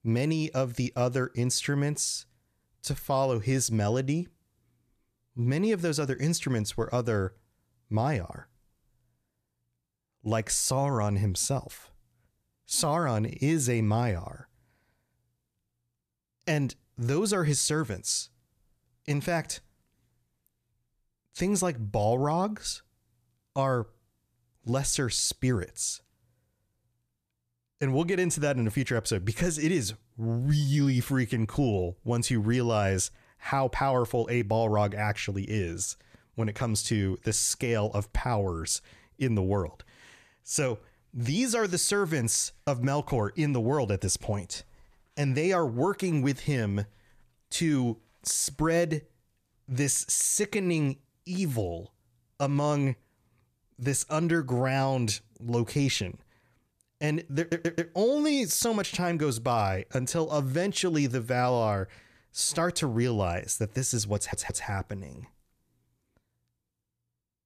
many of the other instruments to follow his melody. Many of those other instruments were other Maiar, like Sauron himself. Sauron is a Maiar. And those are his servants. In fact, things like Balrogs are lesser spirits. And we'll get into that in a future episode because it is really freaking cool once you realize how powerful a Balrog actually is when it comes to the scale of powers in the world. So these are the servants of Melkor in the world at this point, and they are working with him to spread this sickening evil among this underground location and there only so much time goes by until eventually the valar start to realize that this is what's happening